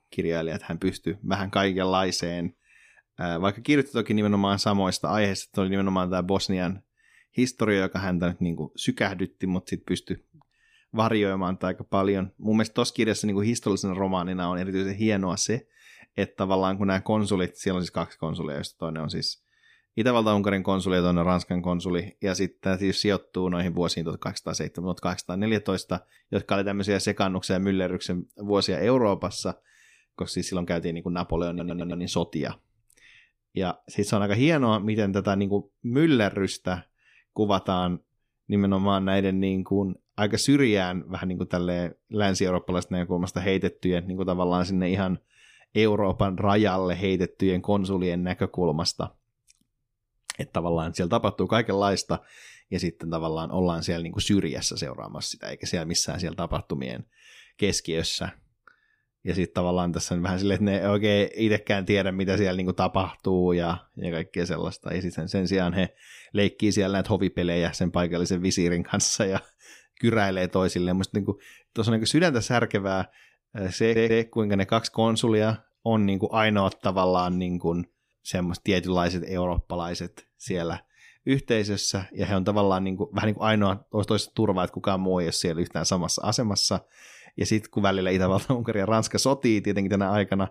kirjailija, että hän pystyi vähän kaikenlaiseen. Vaikka kirjoitti toki nimenomaan samoista aiheista, että oli nimenomaan tämä Bosnian historia, joka häntä nyt niin kuin sykähdytti, mutta sitten pystyi varjoimaan aika paljon. Mun mielestä tuossa kirjassa niin historiallisena romaanina on erityisen hienoa se, että tavallaan kun nämä konsulit, siellä on siis kaksi konsulia, joista toinen on siis. Itävalta-Unkarin ja tuonne Ranskan konsuli, ja sitten tämä siis sijoittuu noihin vuosiin 1870-1814, jotka oli tämmöisiä sekannuksia ja myllerryksen vuosia Euroopassa, koska siis silloin käytiin niin kuin Napoleonin sotia. Ja sitten se on aika hienoa, miten tätä niin kuin myllerrystä kuvataan nimenomaan näiden niin kuin aika syrjään vähän niin kuin tälleen länsi-eurooppalaista näkökulmasta heitettyjen, niin kuin tavallaan sinne ihan Euroopan rajalle heitettyjen konsulien näkökulmasta. Että tavallaan siellä tapahtuu kaikenlaista ja sitten tavallaan ollaan siellä niin kuin syrjässä seuraamassa sitä, eikä siellä missään siellä tapahtumien keskiössä. Ja sitten tavallaan tässä on vähän silleen, että ne oikein itsekään tiedä mitä siellä niin kuin tapahtuu ja, ja kaikkea sellaista. Ja sitten sen sijaan he leikkii siellä näitä hovipelejä sen paikallisen visiirin kanssa ja kyräilee toisilleen. Mutta niin tuossa on niin sydäntä särkevää se, kuinka ne kaksi konsulia on niin kuin ainoat tavallaan. Niin kuin semmoiset tietynlaiset eurooppalaiset siellä yhteisössä, ja he on tavallaan niin kuin, vähän niin kuin ainoa, toista turvaa, että kukaan muu ei ole siellä yhtään samassa asemassa, ja sitten kun välillä Itävalta, Unkari ja Ranska sotii tietenkin tänä aikana,